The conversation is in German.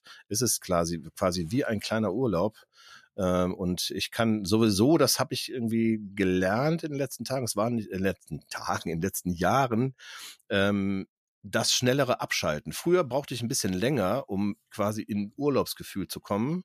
ist es quasi, quasi wie ein kleiner Urlaub. Und ich kann sowieso, das habe ich irgendwie gelernt in den letzten Tagen. Es waren nicht in den letzten Tagen, in den letzten Jahren ähm, das schnellere Abschalten. Früher brauchte ich ein bisschen länger, um quasi in Urlaubsgefühl zu kommen.